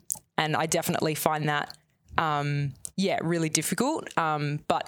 and I definitely find that um, yeah really difficult um, but